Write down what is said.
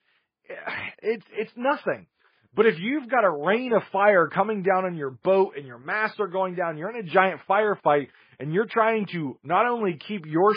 it's, it's nothing but if you've got a rain of fire coming down on your boat and your masts are going down, you're in a giant firefight and you're trying to not only keep your